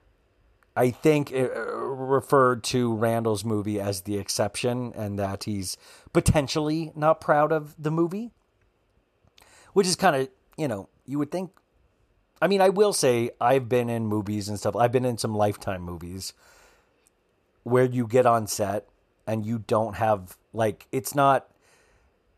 I think, it referred to Randall's movie as the exception and that he's potentially not proud of the movie. Which is kind of, you know, you would think. I mean, I will say I've been in movies and stuff. I've been in some Lifetime movies where you get on set and you don't have, like, it's not